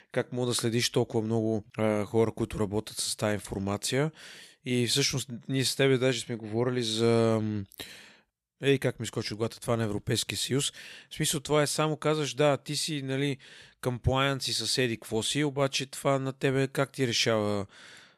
как мога да следиш толкова много а, хора, които работят с тази информация. И всъщност, ние с тебе даже сме говорили за... Ей, как ми скочи от гладата? това е на Европейския съюз. В смисъл това е само казваш, да, ти си, нали, си съседи, какво си, обаче това на тебе как ти решава